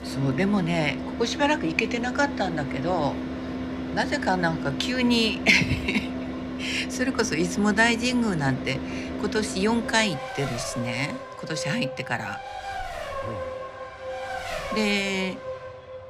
そうでもねここしばらく行けてなかったんだけど なぜかなんか急に それこそ出雲大神宮なんて今年4回行ってるしね今年入ってから。あらあ,らあらで